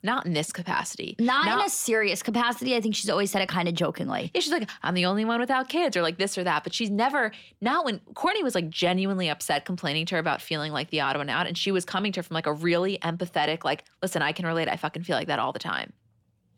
not in this capacity. Not, not in a serious capacity. I think she's always said it kind of jokingly. Yeah, she's like, "I'm the only one without kids," or like this or that. But she's never not when Courtney was like genuinely upset, complaining to her about feeling like the odd one out, and she was coming to her from like a really empathetic, like, "Listen, I can relate. I fucking feel like that all the time."